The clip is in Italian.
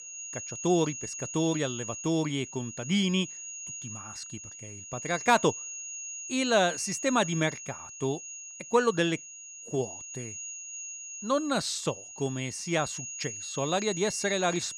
cacciatori, pescatori, allevatori e contadini, tutti maschi perché è il patriarcato, il sistema di mercato è quello delle quote. Non so come sia successo all'aria di essere la